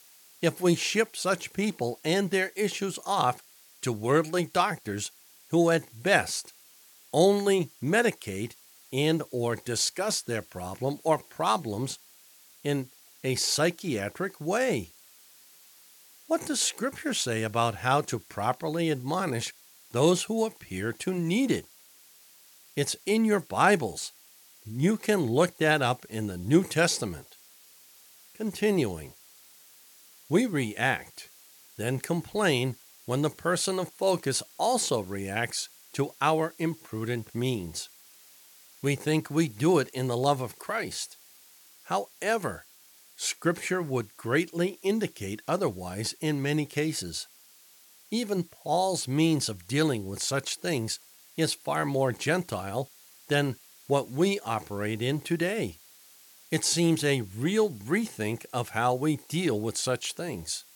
if we ship such people and their issues off to worldly doctors? who at best only medicate and or discuss their problem or problems in a psychiatric way what does scripture say about how to properly admonish those who appear to need it it's in your bibles you can look that up in the new testament. continuing we react then complain. When the person of focus also reacts to our imprudent means, we think we do it in the love of Christ. However, Scripture would greatly indicate otherwise in many cases. Even Paul's means of dealing with such things is far more Gentile than what we operate in today. It seems a real rethink of how we deal with such things.